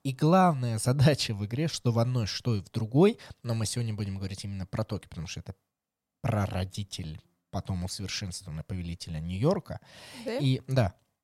И главная задача в игре: что в одной, что и в другой. Но мы сегодня будем говорить именно про Токио, потому что это про родитель. Потом усвершенствовал повелителя Нью-Йорка Ты? и да.